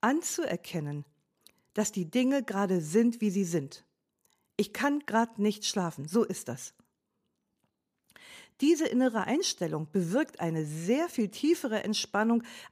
anzuerkennen, dass die Dinge gerade sind, wie sie sind. Ich kann gerade nicht schlafen, so ist das. Diese innere Einstellung bewirkt eine sehr viel tiefere Entspannung